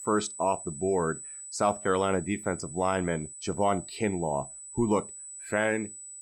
first off the board South Carolina defensive lineman, Javon Kinlaw, who looked